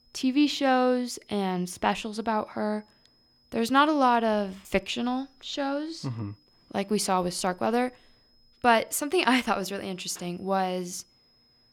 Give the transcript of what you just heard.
TV shows and specials about her. There's not a lot of fictional shows mm-hmm. like we saw with Starkweather. But something I thought was really interesting was